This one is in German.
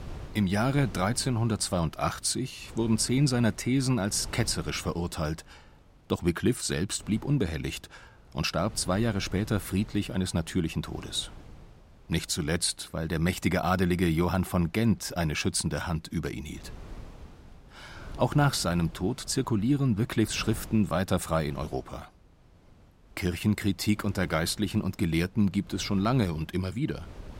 Im Jahre 1382 wurden zehn seiner Thesen als ketzerisch verurteilt. Doch Wycliffe selbst blieb unbehelligt und starb zwei Jahre später friedlich eines natürlichen Todes. Nicht zuletzt, weil der mächtige Adelige Johann von Gent eine schützende Hand über ihn hielt auch nach seinem tod zirkulieren wirklich schriften weiter frei in europa kirchenkritik unter geistlichen und gelehrten gibt es schon lange und immer wieder